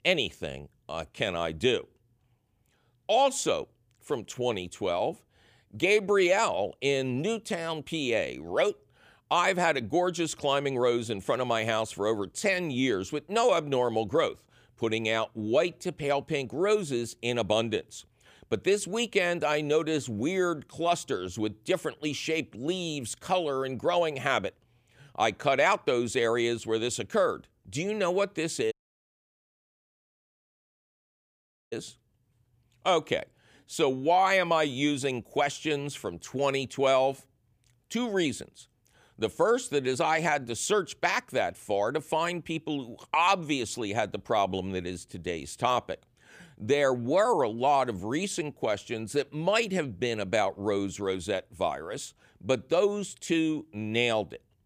anything, uh, can I do? Also from 2012, Gabrielle in Newtown, PA wrote, I've had a gorgeous climbing rose in front of my house for over 10 years with no abnormal growth, putting out white to pale pink roses in abundance. But this weekend I noticed weird clusters with differently shaped leaves, color, and growing habit. I cut out those areas where this occurred. Do you know what this is? Okay so why am i using questions from 2012 two reasons the first that is i had to search back that far to find people who obviously had the problem that is today's topic there were a lot of recent questions that might have been about rose rosette virus but those two nailed it